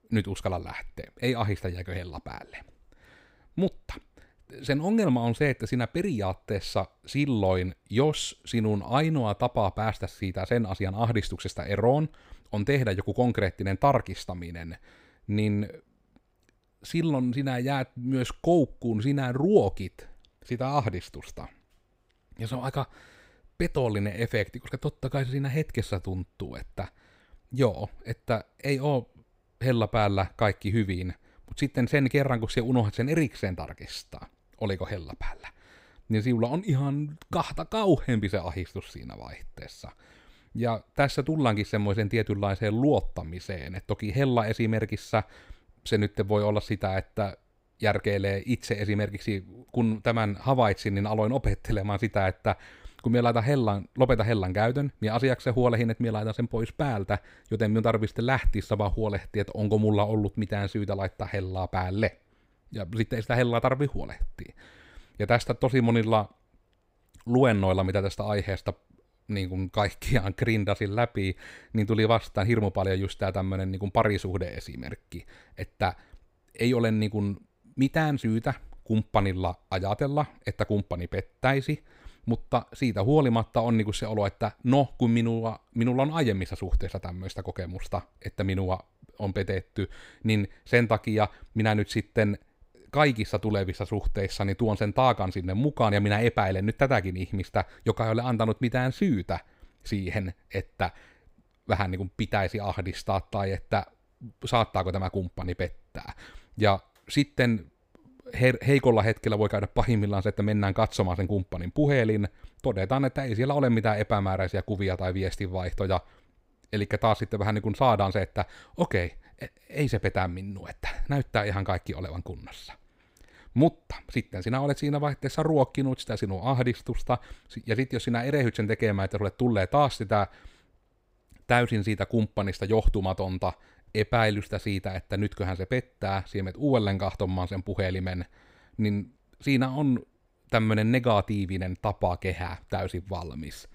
nyt uskalla lähteä. Ei ahista jääkö hella päälle. Mutta sen ongelma on se, että sinä periaatteessa silloin, jos sinun ainoa tapa päästä siitä sen asian ahdistuksesta eroon, on tehdä joku konkreettinen tarkistaminen, niin silloin sinä jäät myös koukkuun, sinä ruokit sitä ahdistusta. Ja se on aika, petollinen efekti, koska totta kai se siinä hetkessä tuntuu, että joo, että ei ole hella päällä kaikki hyvin, mutta sitten sen kerran, kun se unohtaa sen erikseen tarkistaa, oliko hella päällä, niin on ihan kahta kauheampi se ahistus siinä vaihteessa. Ja tässä tullaankin semmoiseen tietynlaiseen luottamiseen, että toki hella esimerkissä se nyt voi olla sitä, että järkeilee itse esimerkiksi, kun tämän havaitsin, niin aloin opettelemaan sitä, että kun minä hellan, lopeta hellan käytön, minä asiakseen huolehin, että minä laitan sen pois päältä, joten minun tarvitsee sitten lähtiä sama huolehtia, että onko mulla ollut mitään syytä laittaa hellaa päälle. Ja sitten ei sitä hellaa tarvitse huolehtia. Ja tästä tosi monilla luennoilla, mitä tästä aiheesta niin kaikkiaan grindasin läpi, niin tuli vastaan hirmu paljon just tämmöinen niin parisuhdeesimerkki, että ei ole niin kun, mitään syytä kumppanilla ajatella, että kumppani pettäisi, mutta siitä huolimatta on niin se olo, että no, kun minua, minulla on aiemmissa suhteissa tämmöistä kokemusta, että minua on petetty, niin sen takia minä nyt sitten kaikissa tulevissa suhteissa tuon sen taakan sinne mukaan ja minä epäilen nyt tätäkin ihmistä, joka ei ole antanut mitään syytä siihen, että vähän niin kuin pitäisi ahdistaa tai että saattaako tämä kumppani pettää. Ja sitten heikolla hetkellä voi käydä pahimmillaan se, että mennään katsomaan sen kumppanin puhelin, todetaan, että ei siellä ole mitään epämääräisiä kuvia tai viestinvaihtoja, eli taas sitten vähän niin kuin saadaan se, että okei, okay, ei se petä minua, että näyttää ihan kaikki olevan kunnossa. Mutta sitten sinä olet siinä vaihteessa ruokkinut sitä sinun ahdistusta, ja sitten jos sinä erehyt sen tekemään, että sulle tulee taas sitä täysin siitä kumppanista johtumatonta epäilystä siitä, että nytköhän se pettää, siemet menet uudelleen kahtomaan sen puhelimen, niin siinä on tämmöinen negatiivinen tapa kehää täysin valmis.